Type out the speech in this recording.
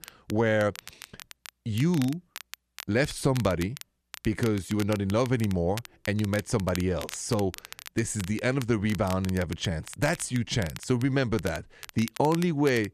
where you left somebody because you were not in love anymore and you met somebody else. So this is the end of the rebound, and you have a chance. That's your chance. So remember that. The only way